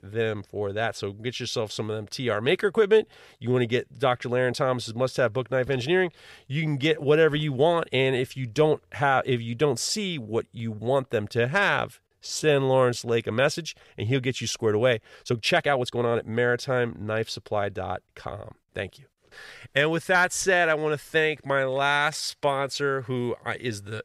them for that. So get yourself some of them TR maker equipment. You want to get Dr. Laren Thomas's must-have book knife engineering. You can get whatever you want. And if you don't have if you don't see what you want them to have, send Lawrence Lake a message and he'll get you squared away. So check out what's going on at Maritime Supply.com. Thank you. And with that said, I want to thank my last sponsor, who is the